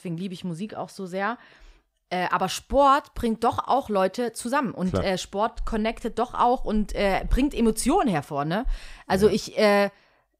liebe ich Musik auch so sehr. Äh, aber Sport bringt doch auch Leute zusammen. Und äh, Sport connectet doch auch und äh, bringt Emotionen hervor. Ne? Also, ja. ich äh,